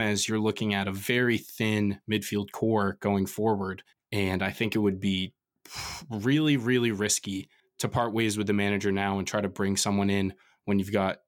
you're looking at a very thin midfield core going forward. And I think it would be really, really risky to part ways with the manager now and try to bring someone in when you've got